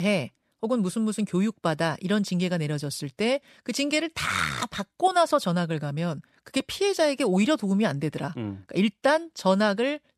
혹은 무슨 무슨 교육받아, 이런 징계가 내려졌을 때, 그 징계를 다 받고 나서 전학을 가면, 그게 피해자에게 오히려 도움이 안 되더라. 음. 그러니까 일단 전학을